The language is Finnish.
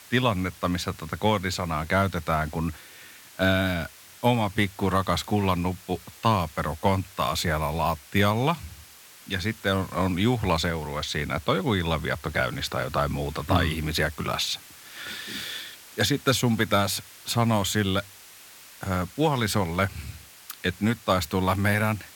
tilannetta, missä tätä koodisanaa käytetään, kun ää, oma pikkurakas kullannuppu taapero konttaa siellä laattialla. Ja sitten on, on juhlaseurue siinä, että on joku illanviatto käynnistää jotain muuta tai mm. ihmisiä kylässä. Ja sitten sun pitäisi sanoa sille äh, puolisolle, että nyt taisi tulla meidän